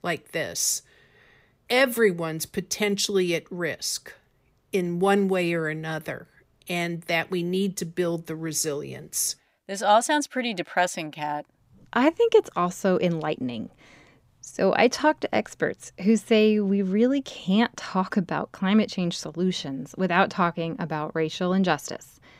like this everyone's potentially at risk in one way or another and that we need to build the resilience. this all sounds pretty depressing kat i think it's also enlightening so i talk to experts who say we really can't talk about climate change solutions without talking about racial injustice